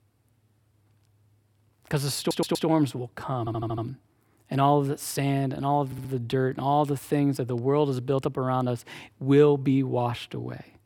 Because the storms will come, and all of the sand and all of the dirt and all the things that the world has built up around us will be washed away